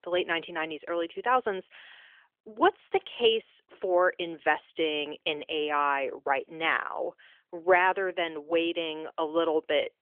the late 1990s early 2000s what's the case for investing in AI right now rather than waiting a little bit